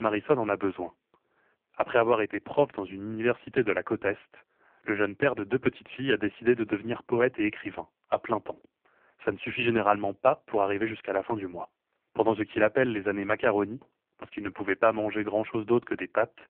Harrison en a besoin. Après avoir été prof dans une université de la côte Est, le jeune père de deux petites filles a décidé de devenir poète et écrivain, à plein temps. Ça ne suffit généralement pas pour arriver jusqu'à la fin du mois. Pendant ce qu'il appelle les années macaroni, parce qu'il ne pouvait pas manger grand chose d'autre que des pâtes,